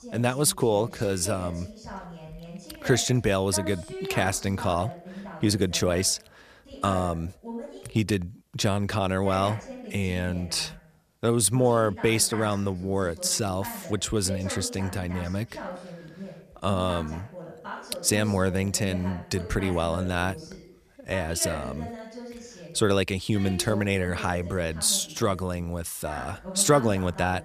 And that was cool because. Um, Christian Bale was a good casting call. He was a good choice. Um, he did John Connor well, and that was more based around the war itself, which was an interesting dynamic. Um, Sam Worthington did pretty well in that, as um, sort of like a human Terminator hybrid struggling with uh, struggling with that.